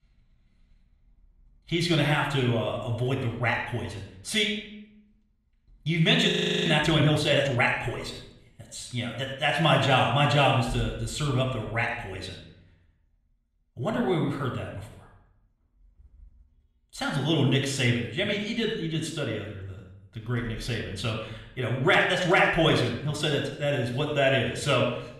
He's going to have to uh, avoid the rat poison. See, you mentioned that to him. He'll say that's rat poison. That's you know that that's my job. My job is to, to serve up the rat poison. I wonder where we've heard that before. Sounds a little Nick Sabanish. I mean, he did he did study under the the great Nick Saban. So you know, rat that's rat poison. He'll say that's that is what that is. So,